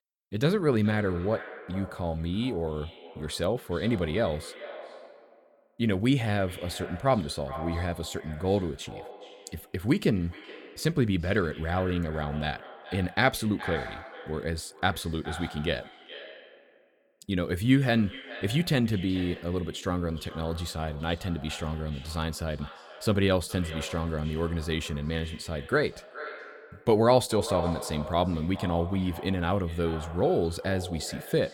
it doesn't really matter what you call me or yourself or anybody else. You know, we have a certain problem to solve, we have a certain goal to achieve. If, if we can simply be better at rallying around that in absolute clarity, we're as absolute as we can get. You know, if you hadn't, if you tend to be a little bit stronger on the technology side and I tend to be stronger on the design side, and somebody else tends to be stronger on the organization and management side, great. But we're all still solving that same problem and we can all weave in and out of those roles as we see fit.